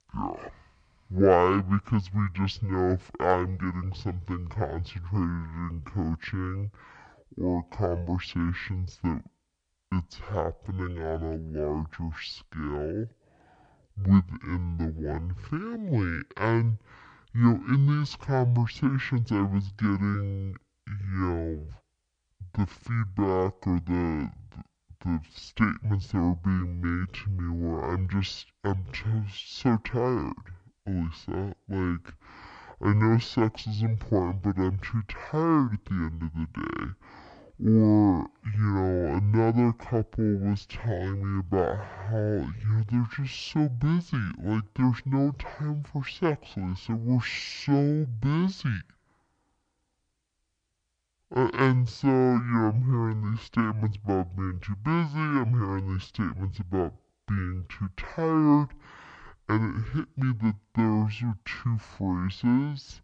Yeah. Why? Because we just know if I'm getting something concentrated in coaching or conversations that it's happening on a larger scale within the one family, and you know, in these conversations, I was getting, you know the feedback or the the statements that were being made to me where i'm just i'm t- so tired elisa like i know sex is important but i'm too tired at the end of the day or you know another couple was telling me about how you know they're just so busy like there's no time for sex elisa we're so busy and so you know i'm hearing these statements about being too busy i'm hearing these statements about being too tired and it hit me that those are two phrases